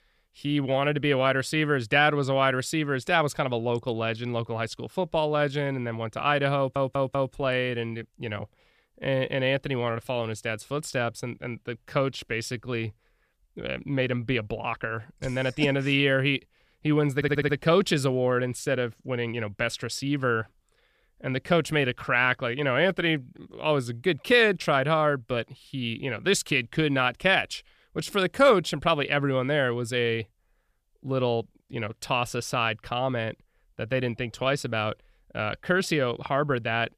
he wanted to be a wide receiver. His dad was a wide receiver. His dad was kind of a local legend, local high school football legend. And then went to Idaho played and you know, and, and Anthony wanted to follow in his dad's footsteps and, and the coach basically made him be a blocker and then at the end of the year he he wins the coaches award instead of winning, you know, best receiver and the coach made a crack like, you know, Anthony always a good kid, tried hard, but he, you know, this kid could not catch, which for the coach and probably everyone there was a little, you know, toss aside comment that they didn't think twice about. Uh Curcio harbored that